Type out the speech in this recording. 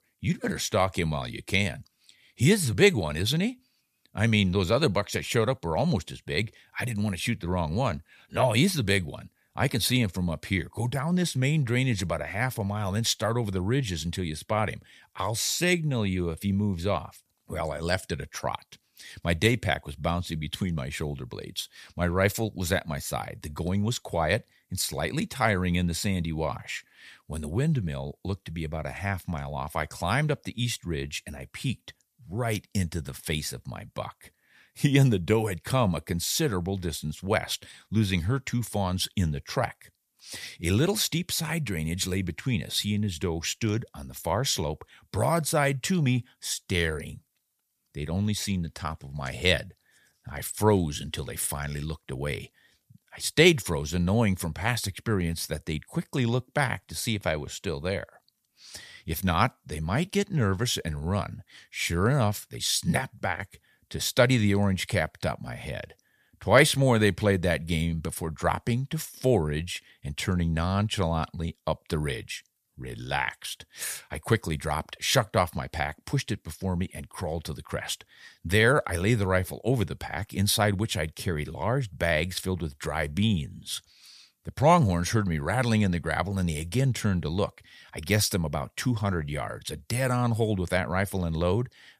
You'd better stalk him while you can. He is the big one, isn't he? I mean, those other bucks that showed up were almost as big. I didn't want to shoot the wrong one. No, he's the big one. I can see him from up here. Go down this main drainage about a half a mile, then start over the ridges until you spot him. I'll signal you if he moves off. Well, I left at a trot. My day pack was bouncing between my shoulder blades. My rifle was at my side. The going was quiet and slightly tiring in the sandy wash. When the windmill looked to be about a half mile off, I climbed up the east ridge and I peeked. Right into the face of my buck. He and the doe had come a considerable distance west, losing her two fawns in the trek. A little steep side drainage lay between us. He and his doe stood on the far slope, broadside to me, staring. They'd only seen the top of my head. I froze until they finally looked away. I stayed frozen, knowing from past experience that they'd quickly look back to see if I was still there. If not, they might get nervous and run. Sure enough, they snapped back to study the orange cap atop my head. Twice more they played that game before dropping to forage and turning nonchalantly up the ridge. Relaxed! I quickly dropped, shucked off my pack, pushed it before me, and crawled to the crest. There, I laid the rifle over the pack, inside which I'd carried large bags filled with dry beans. The pronghorns heard me rattling in the gravel, and they again turned to look. I guessed them about two hundred yards, a dead on hold with that rifle and load.